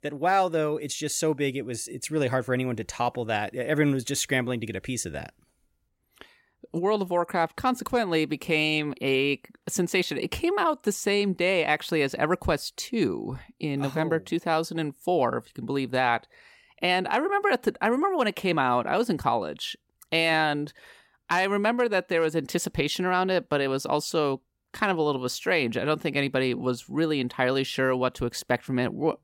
that wow though it's just so big it was it's really hard for anyone to topple that everyone was just scrambling to get a piece of that World of Warcraft consequently became a sensation. It came out the same day actually as EverQuest 2 in November oh. 2004, if you can believe that. And I remember at the, I remember when it came out, I was in college and I remember that there was anticipation around it, but it was also kind of a little bit strange. I don't think anybody was really entirely sure what to expect from it.